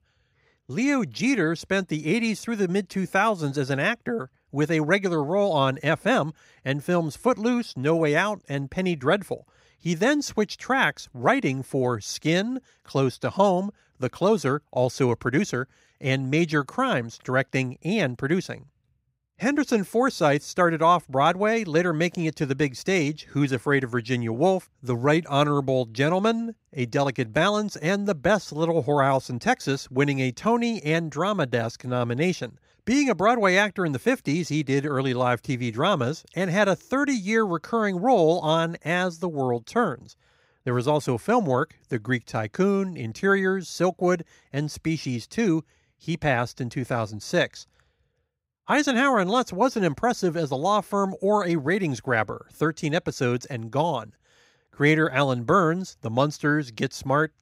Leo Jeter spent the 80s through the mid 2000s as an actor. With a regular role on FM and films Footloose, No Way Out, and Penny Dreadful. He then switched tracks writing for Skin, Close to Home, The Closer, also a producer, and Major Crimes, directing and producing. Henderson Forsythe started off Broadway, later making it to the big stage, Who's Afraid of Virginia Woolf? The Right Honorable Gentleman? A Delicate Balance? And The Best Little Whorehouse in Texas, winning a Tony and Drama Desk nomination. Being a Broadway actor in the 50s, he did early live TV dramas and had a 30 year recurring role on As the World Turns. There was also film work The Greek Tycoon, Interiors, Silkwood, and Species 2. He passed in 2006. Eisenhower and Lutz wasn't impressive as a law firm or a ratings grabber. 13 episodes and gone. Creator Alan Burns, The Munsters, Get Smart,